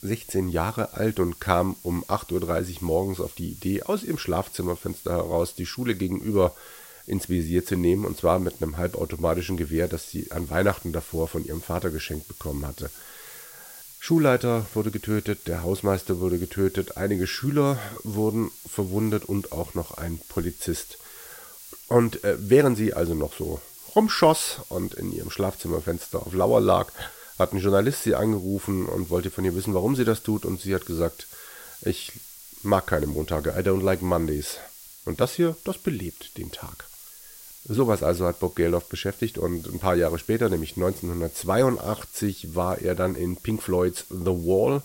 16 Jahre alt und kam um 8.30 Uhr morgens auf die Idee, aus ihrem Schlafzimmerfenster heraus die Schule gegenüber ins Visier zu nehmen, und zwar mit einem halbautomatischen Gewehr, das sie an Weihnachten davor von ihrem Vater geschenkt bekommen hatte. Schulleiter wurde getötet, der Hausmeister wurde getötet, einige Schüler wurden verwundet und auch noch ein Polizist. Und während sie also noch so rumschoss und in ihrem Schlafzimmerfenster auf Lauer lag, hat ein Journalist sie angerufen und wollte von ihr wissen, warum sie das tut. Und sie hat gesagt, ich mag keine Montage, I don't like Mondays. Und das hier, das belebt den Tag. Sowas also hat Bob Geldof beschäftigt und ein paar Jahre später, nämlich 1982, war er dann in Pink Floyds The Wall